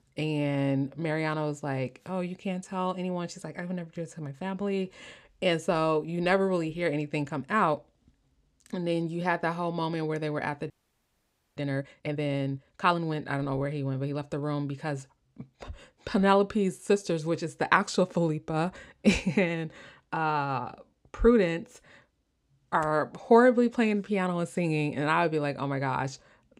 And Mariana was like, Oh, you can't tell anyone. She's like, I would never do it to my family. And so you never really hear anything come out. And then you had that whole moment where they were at the dinner. And then Colin went, I don't know where he went, but he left the room because P- penelope's sisters which is the actual philippa and uh, prudence are horribly playing the piano and singing and i would be like oh my gosh